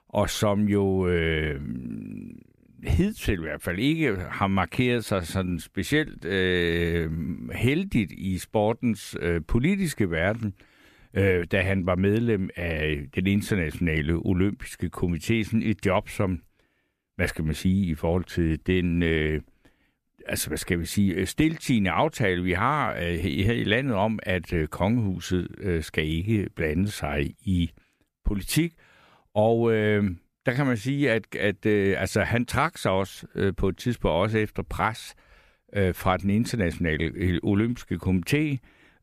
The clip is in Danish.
og som jo hidtil øh, i hvert fald ikke har markeret sig sådan specielt øh, heldigt i sportens øh, politiske verden da han var medlem af den internationale olympiske kommitté, sådan et job som, hvad skal man sige, i forhold til den øh, altså, hvad skal vi sige, stiltigende aftale, vi har her øh, i landet om, at øh, kongehuset øh, skal ikke blande sig i, i politik. Og øh, der kan man sige, at, at øh, altså, han trak sig også øh, på et tidspunkt, også efter pres øh, fra den internationale olympiske Komité.